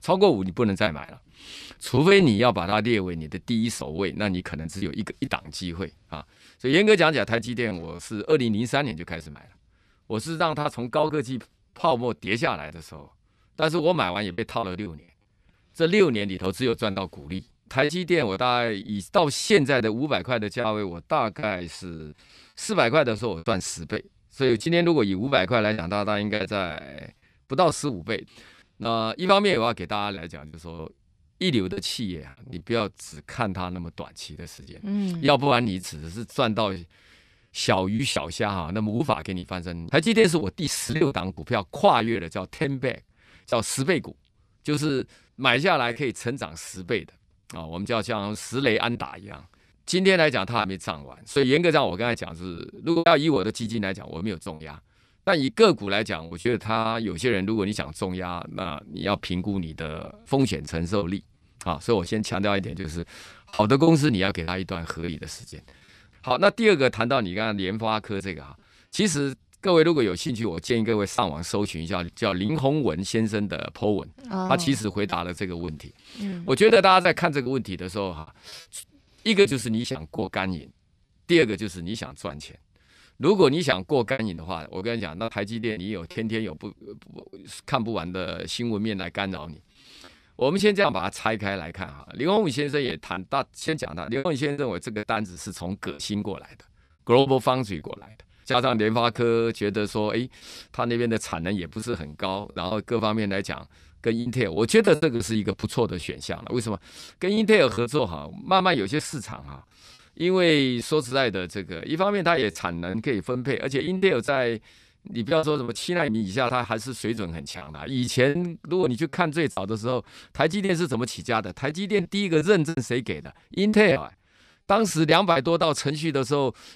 超过五你不能再买了。除非你要把它列为你的第一首位，那你可能只有一个一档机会啊。所以严格讲起来，台积电我是二零零三年就开始买了，我是让它从高科技泡沫跌下来的时候，但是我买完也被套了六年。这六年里头只有赚到股利。台积电我大概以到现在的五百块的价位，我大概是四百块的时候我赚十倍。所以今天如果以五百块来讲，大概应该在不到十五倍。那一方面我要给大家来讲，就是说。一流的企业啊，你不要只看它那么短期的时间，嗯，要不然你只是赚到小鱼小虾哈、啊，那么无法给你翻身。台积电是我第十六档股票跨越的，叫 ten bag 叫十倍股，就是买下来可以成长十倍的啊、哦，我们叫像十雷安打一样。今天来讲它还没涨完，所以严格上我刚才讲是，如果要以我的基金来讲，我没有重压。但以个股来讲，我觉得他有些人，如果你想重压，那你要评估你的风险承受力啊。所以，我先强调一点，就是好的公司，你要给他一段合理的时间。好，那第二个谈到你刚刚联发科这个啊，其实各位如果有兴趣，我建议各位上网搜寻一下，叫林鸿文先生的 Po 文，他其实回答了这个问题。Oh. 我觉得大家在看这个问题的时候哈，一个就是你想过干瘾，第二个就是你想赚钱。如果你想过干瘾的话，我跟你讲，那台积电你有天天有不不,不看不完的新闻面来干扰你。我们先这样把它拆开来看哈。林宏武先生也谈到，先讲他。林宏武先生认为这个单子是从葛新过来的，Global Foundry 过来的，加上联发科觉得说，诶、欸，他那边的产能也不是很高，然后各方面来讲，跟英特尔，我觉得这个是一个不错的选项了。为什么？跟英特尔合作哈，慢慢有些市场哈、啊。因为说实在的，这个一方面它也产能可以分配，而且 Intel 在你不要说什么七纳米以下，它还是水准很强的。以前如果你去看最早的时候，台积电是怎么起家的？台积电第一个认证谁给的？Intel、欸。当时两百多道程序的时候